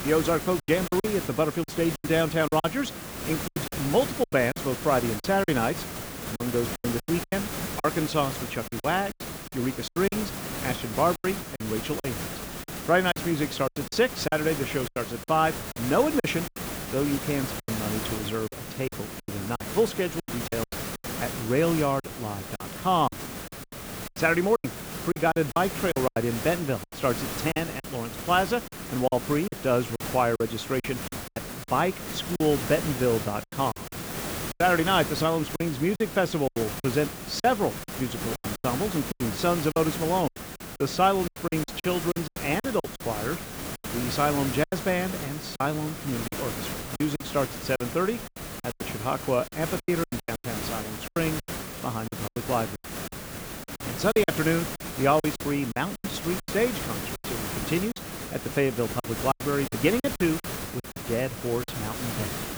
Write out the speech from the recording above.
The Ozark Folk Jamboree at the Butterfield Stage in downtown Rogers includes multiple bands, both Friday and Saturday nights. Among those playing this weekend, Arkansas with Chucky Wags, Eureka Strings, Ashton Barbary, and Rachel Amons. Friday night's music starts at 6, Saturday the show starts at 5. No admission, though you can spend money to reserve a table either night. Full schedule and details at railyardlive.com. Saturday morning, free guided bike trail ride in Bentonville. It starts at 10 at Lawrence Plaza, and while free, it does require registration at bikeschoolbentonville.com. Saturday night, the Siloam Springs Music Festival will present several musical ensembles, including Sons of Otis Malone, the Siloam Springs Children's and Adults Choirs, the Siloam Jazz Band, and Siloam Community Orchestra. Music starts at 7.30 at the Chautauqua Amphitheater in downtown Siloam Springs behind the Public Library. And Sunday afternoon, the always free Mountain Street Stage Concert Series continues at the Fayetteville Public Library, beginning at 2 with the Dead Horse Mountain Band.